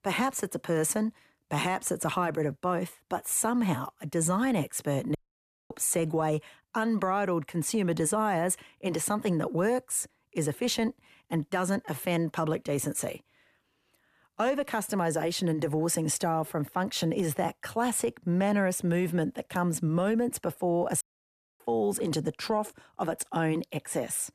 perhaps it's a person perhaps it's a hybrid of both but somehow a design expert needs help segue unbridled consumer desires into something that works is efficient and doesn't offend public decency over-customization and divorcing style from function is that classic mannerist movement that comes moments before a falls into the trough of its own excess